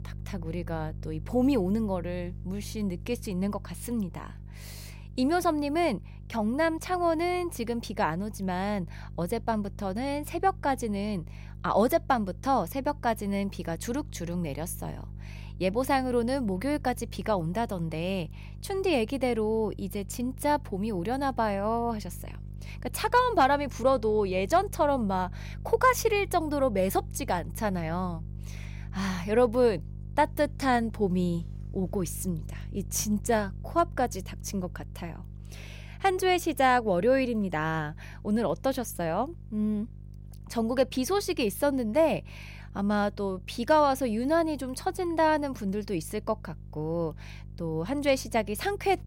탁탁 우리가 또이 봄이 오는 거를 물씬 느낄 수 있는 것 같습니다. 이묘섭님은 경남 창원은 지금 비가 안 오지만 어젯밤부터는 새벽까지는, 아, 어젯밤부터 새벽까지는 비가 주룩주룩 내렸어요. 예보상으로는 목요일까지 비가 온다던데, 춘디 얘기대로 이제 진짜 봄이 오려나 봐요 하셨어요. 차가운 바람이 불어도 예전처럼 막 코가 시릴 정도로 매섭지가 않잖아요. 아, 여러분, 따뜻한 봄이. 오고 있습니다 이 진짜 코앞까지 닥친 것 같아요 한 주의 시작 월요일입니다 오늘 어떠셨어요 음 전국에 비 소식이 있었는데 아마 또 비가 와서 유난히 좀 처진다는 분들도 있을 것 같고 또한 주의 시작이